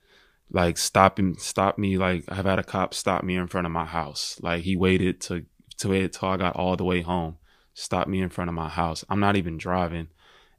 like stop him, stop me. Like I've had a cop stop me in front of my house. Like he waited to, to wait until I got all the way home. Stop me in front of my house. I'm not even driving,